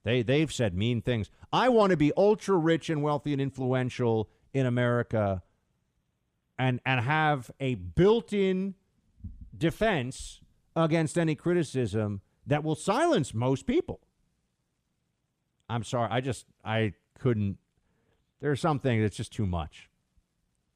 They they've said mean things. I want to be ultra rich and wealthy and influential in America, and and have a built in defense against any criticism that will silence most people. I'm sorry, I just I couldn't. There's something that's just too much.